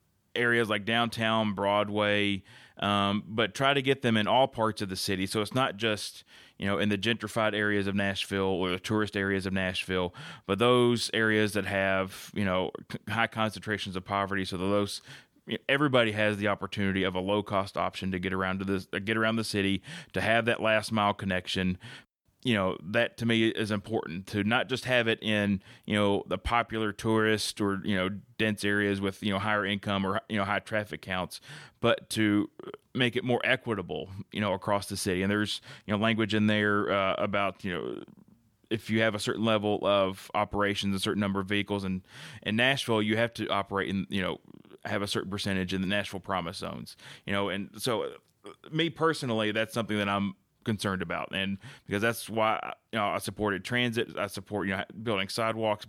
Areas like downtown Broadway, um, but try to get them in all parts of the city, so it's not just you know in the gentrified areas of Nashville or the tourist areas of Nashville, but those areas that have you know high concentrations of poverty, so those everybody has the opportunity of a low cost option to get around to the get around the city to have that last mile connection you know that to me is important to not just have it in you know the popular tourist or you know dense areas with you know higher income or you know high traffic counts but to make it more equitable you know across the city and there's you know language in there uh, about you know if you have a certain level of operations a certain number of vehicles and in, in Nashville you have to operate in you know have a certain percentage in the Nashville promise zones you know and so uh, me personally that's something that I'm concerned about and because that's why you know I supported transit I support you know building sidewalks